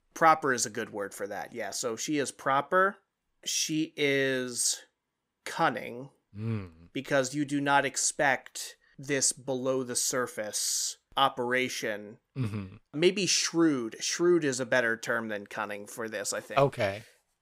Proper is a good word for that. Yeah. So she is proper. She is cunning Mm. because you do not expect this below the surface operation. Mm -hmm. Maybe shrewd. Shrewd is a better term than cunning for this, I think. Okay.